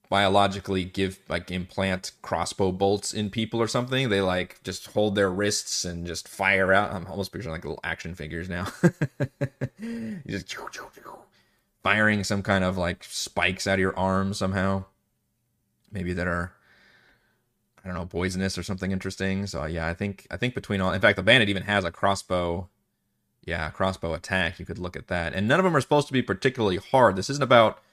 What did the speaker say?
biologically give like implant crossbow bolts in people or something. They like just hold their wrists and just fire out. I'm almost picturing, like little action figures now, You're just firing some kind of like spikes out of your arms somehow. Maybe that are i don't know poisonous or something interesting so yeah i think i think between all in fact the bandit even has a crossbow yeah crossbow attack you could look at that and none of them are supposed to be particularly hard this isn't about